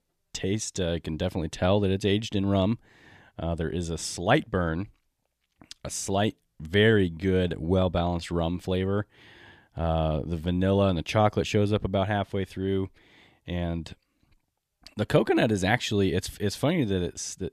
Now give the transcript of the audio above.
taste, uh, you can definitely tell that it's aged in rum. Uh, there is a slight burn, a slight, very good, well-balanced rum flavor. Uh, the vanilla and the chocolate shows up about halfway through, and... The coconut is actually, it's, it's funny that it's,